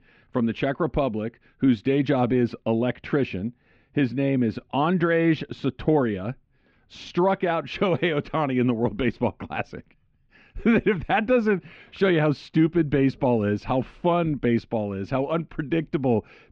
from the Czech Republic whose day job is electrician. His name is Andrzej Satoria, struck out Shohei Otani in the World Baseball Classic. that if that doesn't show you how stupid baseball is, how fun baseball is, how unpredictable